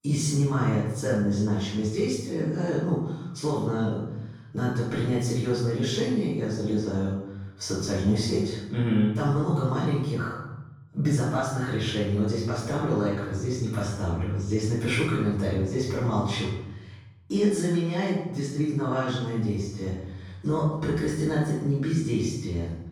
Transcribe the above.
и снимая ценность, значимость действия. Да, ну, словно надо принять серьезное решение. Я залезаю в социальную сеть. Угу. Там много маленьких безопасных решений вот здесь поставлю лайк вот здесь не поставлю вот здесь напишу комментарий вот здесь промолчу и это заменяет действительно важное действие но прокрастинация это не бездействие